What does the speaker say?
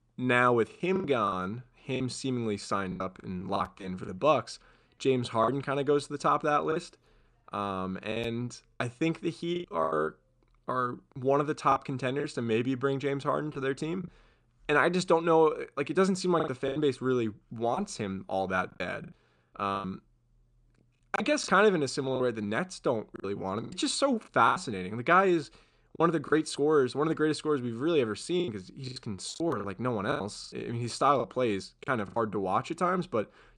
Now, with him gone, him seemingly signed up and locked in for the Bucks, James Harden kind of goes to the top of that list. Um, and I think the Heat are. Are one of the top contenders to maybe bring James Harden to their team. And I just don't know. Like, it doesn't seem like the fan base really wants him all that bad. Um, I guess, kind of in a similar way, the Nets don't really want him. It's just so fascinating. The guy is one of the great scorers, one of the greatest scorers we've really ever seen because he just can score like no one else. I mean, his style of play is kind of hard to watch at times, but